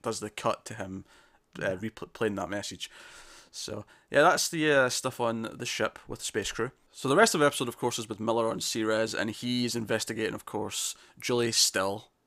does the cut to him uh, playing that message. So yeah that's the uh, stuff on the ship with the space crew. So the rest of the episode of course is with Miller on Ceres and he's investigating of course Julie still